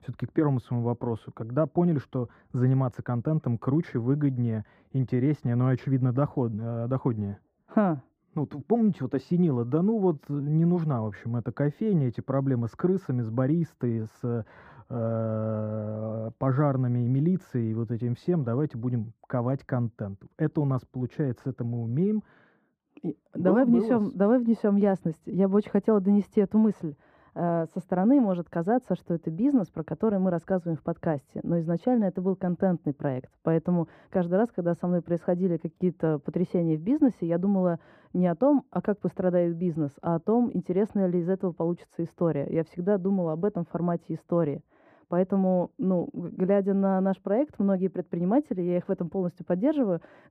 Все-таки к первому своему вопросу. Когда поняли, что заниматься контентом круче, выгоднее, интереснее, но ну, очевидно доход... доходнее? Ха. Ну, помните, вот осенило, да? Ну, вот не нужна, в общем, эта кофейня, эти проблемы с крысами, с баристой, с э, пожарными и милицией и вот этим всем. Давайте будем ковать контент. Это у нас получается, это мы умеем. Давай внесем, давай внесем ясность. Я бы очень хотела донести эту мысль. Со стороны может казаться, что это бизнес, про который мы рассказываем в подкасте. Но изначально это был контентный проект. Поэтому каждый раз, когда со мной происходили какие-то потрясения в бизнесе, я думала не о том, а как пострадает бизнес, а о том, интересная ли из этого получится история. Я всегда думала об этом в формате истории. Поэтому, ну, глядя на наш проект, многие предприниматели, я их в этом полностью поддерживаю,